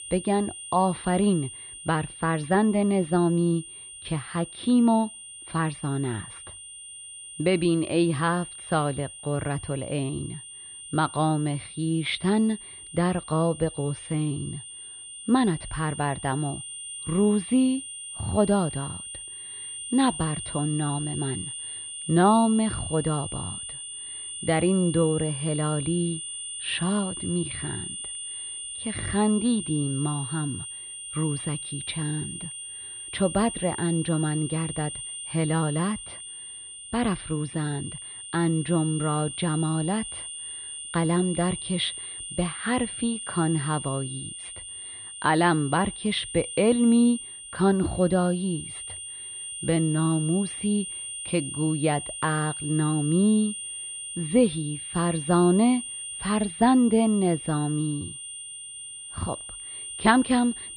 بگن آفرین بر فرزند نظامی که حکیم و فرزانه است ببین ای هفت سال قررت العین مقام خیشتن در قاب قوسین منت پروردم و روزی خدا داد نه بر تو نام من نام خدا باد در این دور هلالی شاد میخند که خندیدیم ما هم روزکی چند چو بدر انجامن گردد هلالت برافروزند انجم را جمالت قلم درکش به حرفی کان هوایی است علم برکش به علمی کان خدایی است به ناموسی که گوید عقل نامی زهی فرزانه فرزند نظامی خب کم کم